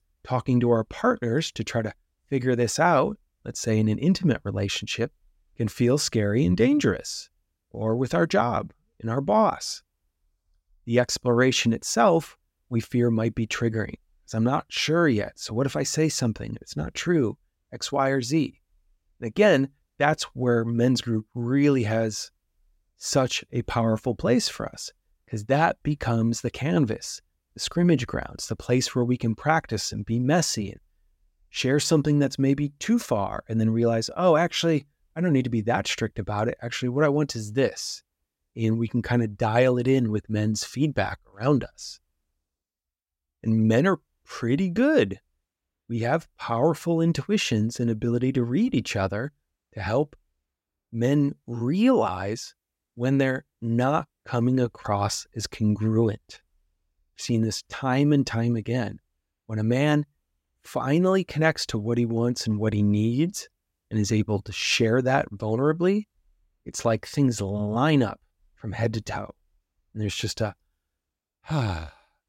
talking to our partners to try to figure this out, let's say in an intimate relationship, can feel scary and dangerous, or with our job and our boss. The exploration itself, we fear, might be triggering. I'm not sure yet. So, what if I say something that's not true, X, Y, or Z? And again, that's where men's group really has such a powerful place for us because that becomes the canvas, the scrimmage grounds, the place where we can practice and be messy and share something that's maybe too far and then realize, oh, actually, I don't need to be that strict about it. Actually, what I want is this. And we can kind of dial it in with men's feedback around us. And men are pretty good. we have powerful intuitions and ability to read each other to help men realize when they're not coming across as congruent. i've seen this time and time again when a man finally connects to what he wants and what he needs and is able to share that vulnerably, it's like things line up from head to toe. and there's just a ah